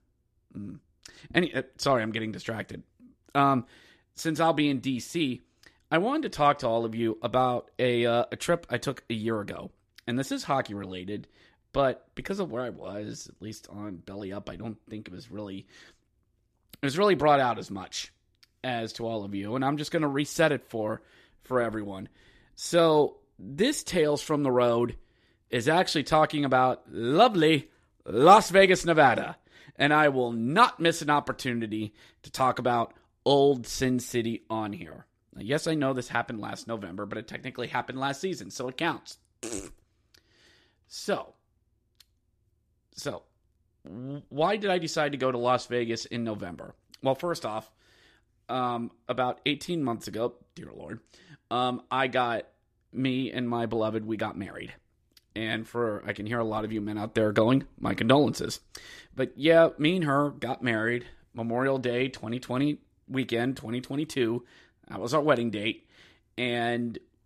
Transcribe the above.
Mm. Any uh, sorry I'm getting distracted. Um since I'll be in DC I wanted to talk to all of you about a uh, a trip I took a year ago and this is hockey related. But because of where I was at least on belly up I don't think it was really it was really brought out as much as to all of you and I'm just going to reset it for for everyone. So this tales from the road is actually talking about lovely Las Vegas, Nevada and I will not miss an opportunity to talk about old Sin City on here. Now, yes, I know this happened last November, but it technically happened last season, so it counts. so so, why did I decide to go to Las Vegas in November? Well, first off, um, about 18 months ago, dear Lord, um, I got, me and my beloved, we got married. And for, I can hear a lot of you men out there going, my condolences. But yeah, me and her got married, Memorial Day 2020, weekend 2022. That was our wedding date. And